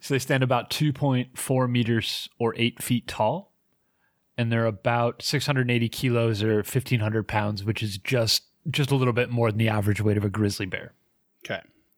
so they stand about two point four meters or eight feet tall, and they're about six hundred and eighty kilos or fifteen hundred pounds, which is just just a little bit more than the average weight of a grizzly bear. Okay. I